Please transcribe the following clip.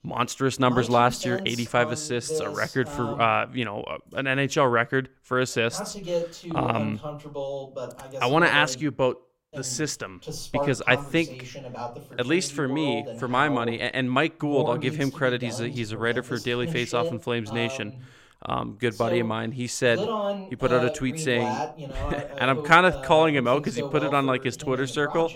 monstrous numbers last year—85 assists, a record for, uh, you know, an NHL record for assists. Um, I want to ask you about the system because I think, at least for me, for my money, and, and Mike Gould—I'll give him credit—he's he's a writer for Daily Face Off and Flames Nation. Um, good buddy of mine. He said, he put out a tweet saying, and I'm kind of calling him out because he put it on like his Twitter circle